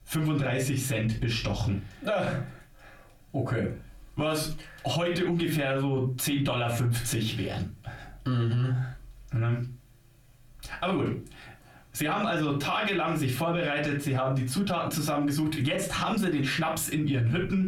35 Cent bestochen. Ja. Okay. Was heute ungefähr so 10,50 Dollar wären. Mhm. Mhm. Aber gut. Sie haben also tagelang sich vorbereitet. Sie haben die Zutaten zusammengesucht. Jetzt haben sie den Schnaps in ihren Hütten.